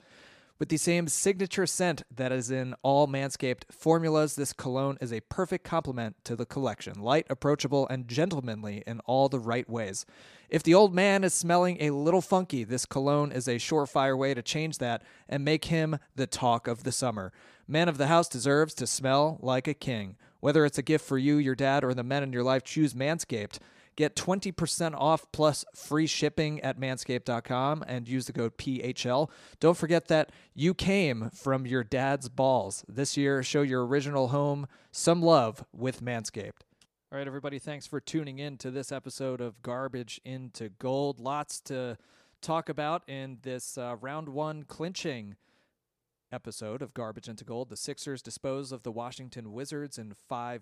With the same signature scent that is in all Manscaped formulas, this cologne is a perfect complement to the collection. Light, approachable, and gentlemanly in all the right ways. If the old man is smelling a little funky, this cologne is a surefire way to change that and make him the talk of the summer. Man of the house deserves to smell like a king. Whether it's a gift for you, your dad, or the men in your life, choose Manscaped. Get 20% off plus free shipping at manscaped.com and use the code PHL. Don't forget that you came from your dad's balls. This year, show your original home some love with Manscaped. All right, everybody, thanks for tuning in to this episode of Garbage into Gold. Lots to talk about in this uh, round one clinching episode of Garbage into Gold. The Sixers dispose of the Washington Wizards in